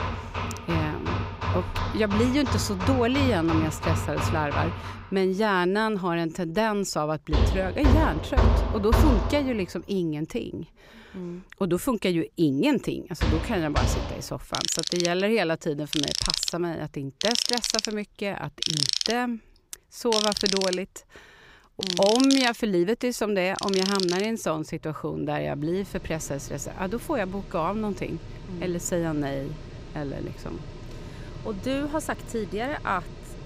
Um, och jag blir ju inte så dålig igen om jag stressar och slarvar. Men hjärnan har en tendens av att bli trög, hjärntrött. Och då funkar ju liksom ingenting. Mm. Och då funkar ju ingenting. Alltså då kan jag bara sitta i soffan. Så att det gäller hela tiden för mig att passa mig, att inte stressa för mycket, att inte sova för dåligt. Mm. Om jag, för livet är som det om jag hamnar i en sån situation där jag blir för pressad och stressad, ja då får jag boka av någonting. Mm. Eller säga nej. Eller liksom och du har sagt tidigare att